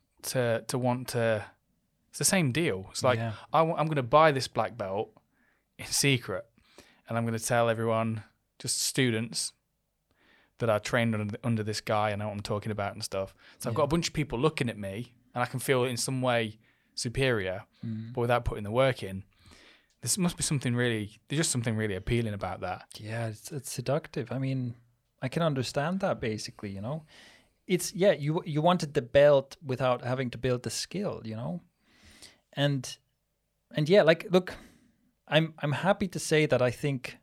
to to want to – it's the same deal. It's like, yeah. I w- I'm going to buy this black belt in secret, and I'm going to tell everyone, just students, that I trained under, under this guy and I know what I'm talking about and stuff. So yeah. I've got a bunch of people looking at me, and I can feel in some way superior, mm-hmm. but without putting the work in. This must be something really there's just something really appealing about that. Yeah, it's, it's seductive. I mean, I can understand that basically, you know. It's yeah, you you wanted the belt without having to build the skill, you know? And and yeah, like look, I'm I'm happy to say that I think